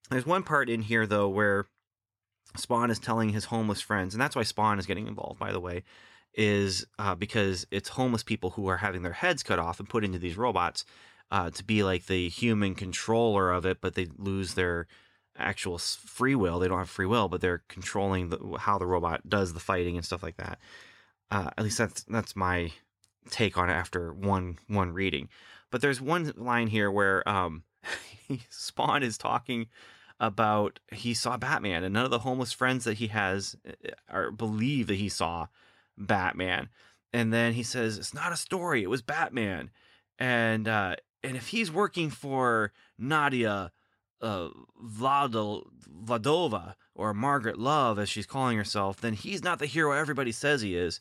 one part in here though where spawn is telling his homeless friends and that's why spawn is getting involved by the way is uh, because it's homeless people who are having their heads cut off and put into these robots uh, to be like the human controller of it but they lose their Actual free will—they don't have free will—but they're controlling the, how the robot does the fighting and stuff like that. Uh, at least that's that's my take on it after one one reading. But there's one line here where um, Spawn is talking about he saw Batman, and none of the homeless friends that he has are believe that he saw Batman. And then he says, "It's not a story. It was Batman." And uh, and if he's working for Nadia. Uh, Vadova Vlado, or Margaret Love, as she's calling herself, then he's not the hero everybody says he is.